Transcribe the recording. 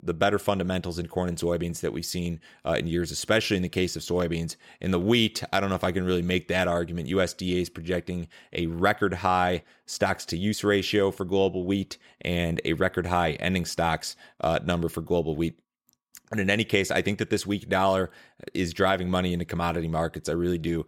the better fundamentals in corn and soybeans that we've seen uh, in years, especially in the case of soybeans. In the wheat, I don't know if I can really make that argument. USDA is projecting a record high stocks to use ratio for global wheat and a record high ending stocks uh, number for global wheat. And in any case, I think that this weak dollar is driving money into commodity markets. I really do.